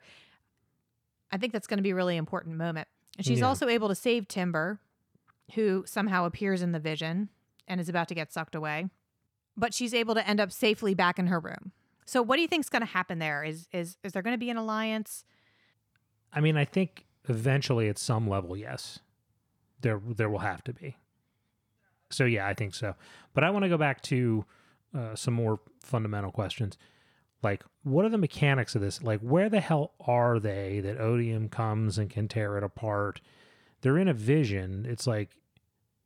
I think that's going to be a really important moment. And she's yeah. also able to save Timber, who somehow appears in the vision and is about to get sucked away. But she's able to end up safely back in her room. So, what do you think is going to happen there? Is is is there going to be an alliance? I mean, I think eventually at some level yes there there will have to be so yeah i think so but i want to go back to uh, some more fundamental questions like what are the mechanics of this like where the hell are they that odium comes and can tear it apart they're in a vision it's like